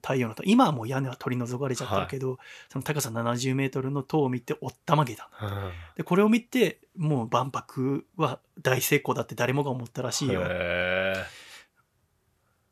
太陽の塔、うん、今はもう屋根は取り除かれちゃったけど、はい、その高さ7 0ルの塔を見ておったまげだ、うん、でこれを見てもう万博は大成功だって誰もが思ったらしいよ